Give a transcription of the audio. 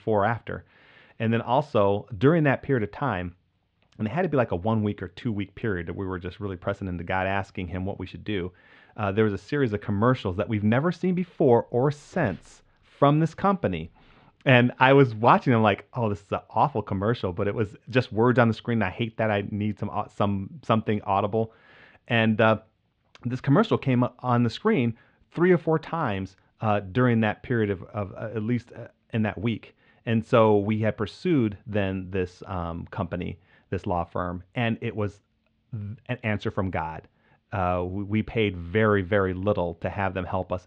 or after. And then also, during that period of time, and it had to be like a one week or two week period that we were just really pressing into God asking Him what we should do. Uh, there was a series of commercials that we've never seen before or since from this company, and I was watching them like, "Oh, this is an awful commercial," but it was just words on the screen. I hate that. I need some some something audible, and uh, this commercial came on the screen three or four times uh, during that period of, of uh, at least in that week, and so we had pursued then this um, company, this law firm, and it was an answer from God. Uh, we, we paid very, very little to have them help us